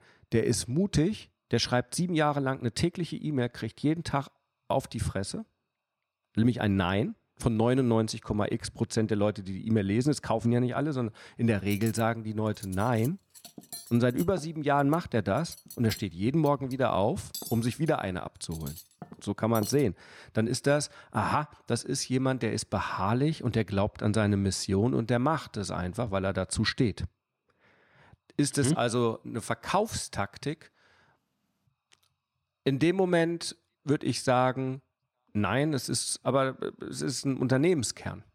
der ist mutig, der schreibt sieben Jahre lang eine tägliche E-Mail, kriegt jeden Tag auf die Fresse, nämlich ein Nein. Von 99,x Prozent der Leute, die die E-Mail lesen, es kaufen ja nicht alle, sondern in der Regel sagen die Leute nein. Und seit über sieben Jahren macht er das und er steht jeden Morgen wieder auf, um sich wieder eine abzuholen. So kann man es sehen. Dann ist das, aha, das ist jemand, der ist beharrlich und der glaubt an seine Mission und der macht es einfach, weil er dazu steht. Ist es mhm. also eine Verkaufstaktik? In dem Moment würde ich sagen, Nein, es ist, aber es ist ein Unternehmenskern,